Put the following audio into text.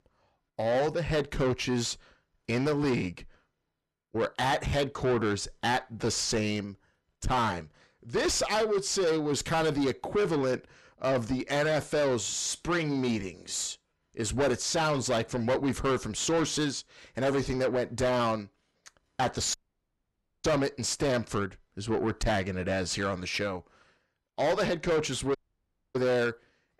all the head coaches in the league were at headquarters at the same time. This, I would say, was kind of the equivalent of the NFL's spring meetings, is what it sounds like from what we've heard from sources and everything that went down at the summit in Stamford, is what we're tagging it as here on the show. All the head coaches were there,